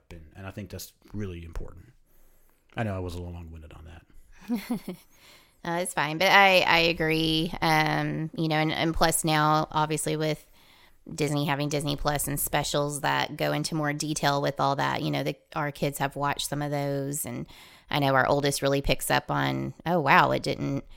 and, and I think that's really important. I know I was a little long winded on that. no, it's fine, but I I agree. Um, you know, and and plus now, obviously with. Disney having Disney Plus and specials that go into more detail with all that. You know, the, our kids have watched some of those, and I know our oldest really picks up on, oh, wow, it didn't